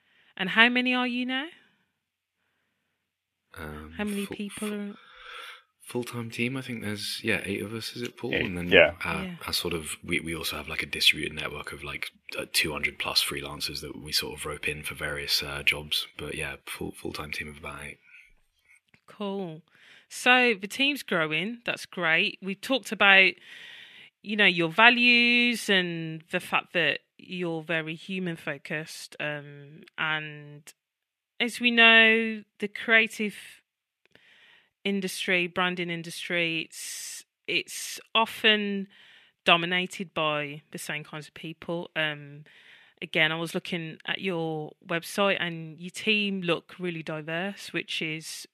and how many are you now um, how many fu- people fu- are full-time team i think there's yeah eight of us is it paul yeah. and then yeah i yeah. sort of we we also have like a distributed network of like 200 plus freelancers that we sort of rope in for various uh, jobs but yeah full, full-time team of about eight cool so the team's growing that's great we've talked about you know your values and the fact that you're very human focused um and as we know the creative industry branding industry it's it's often dominated by the same kinds of people um again, i was looking at your website and your team look really diverse, which is